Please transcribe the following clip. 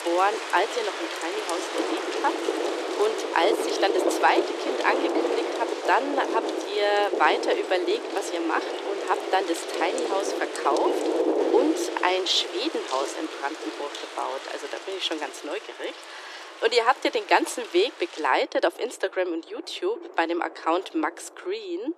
als ihr noch im Tiny House gelebt habt. Und als ich dann das zweite Kind angekündigt habe, dann habt ihr weiter überlegt, was ihr macht und habt dann das Tiny House verkauft und ein Schwedenhaus in Brandenburg gebaut. Also da bin ich schon ganz neugierig. Und ihr habt ja den ganzen Weg begleitet auf Instagram und YouTube bei dem Account Max Green.